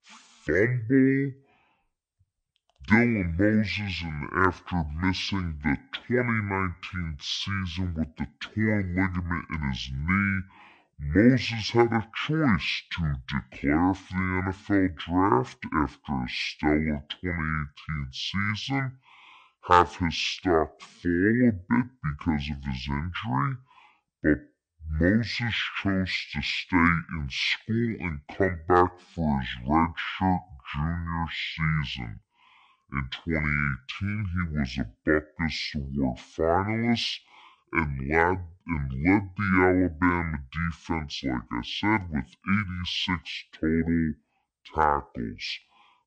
Fumble, Dylan Moses, and after missing the 2019 season with the torn ligament in his knee, Moses had a choice to declare for the NFL draft after a stellar 2018 season. Have his stock fall a bit because of his injury, but Moses chose to stay in school and come back for his redshirt junior season in 2018. He was a Buckus Award finalist and led and led the Alabama defense. Like I said, with 86 total tackles